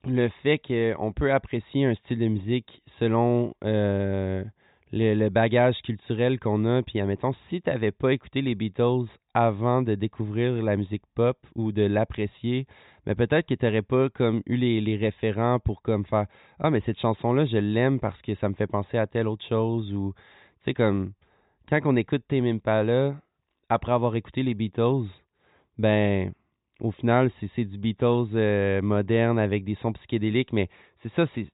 Le fait qu'on peut apprécier un style de musique selon euh, le, le bagage culturel qu'on a. Puis admettons, si t'avais pas écouté les Beatles avant de découvrir la musique pop ou de l'apprécier, mais ben peut-être que t'aurais pas comme eu les, les référents pour comme faire Ah mais cette chanson-là, je l'aime parce que ça me fait penser à telle autre chose. Ou tu sais comme quand on écoute Tim Impala, après avoir écouté les Beatles, ben au final c'est c'est du Beatles euh, moderne avec des sons psychédéliques mais c'est ça